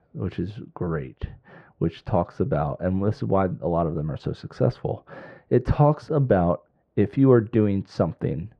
which is great, which talks about, and this is why a lot of them are so successful. It talks about. If you are doing something,